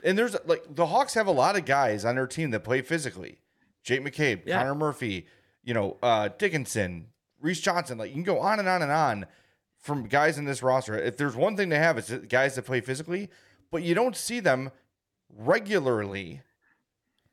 and there's like the hawks have a lot of guys on their team that play physically jake mccabe yeah. connor murphy you know uh, dickinson reese johnson like you can go on and on and on from guys in this roster if there's one thing to have it's guys that play physically but you don't see them regularly